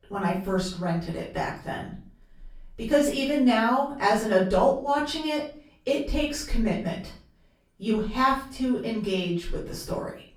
when I first rented it back then. Because even now, as an adult watching it, it takes commitment. You have to engage with the story